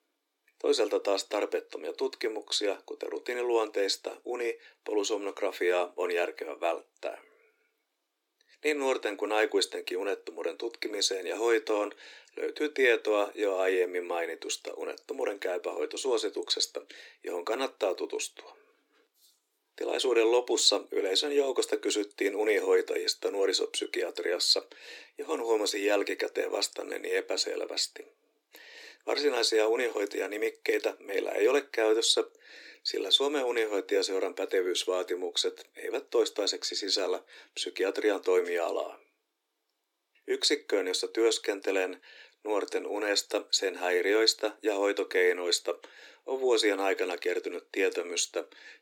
Toisaalta taas tarpeettomia tutkimuksia, kuten rutiiniluonteista, uni-polusomnografiaa on järkevää välttää. Niin nuorten kuin aikuistenkin unettomuuden tutkimiseen ja hoitoon löytyy tietoa jo aiemmin mainitusta unettomuuden käypähoitosuosituksesta, johon kannattaa tutustua. Tilaisuuden lopussa yleisön joukosta kysyttiin unihoitajista nuorisopsykiatriassa, johon huomasi jälkikäteen niin epäselvästi. Varsinaisia unihoitajanimikkeitä meillä ei ole käytössä, sillä Suomen unihoitajaseuran pätevyysvaatimukset eivät toistaiseksi sisällä psykiatrian toimialaa. Yksikköön, jossa työskentelen, Nuorten unesta, sen häiriöistä ja hoitokeinoista on vuosien aikana kertynyt tietämystä,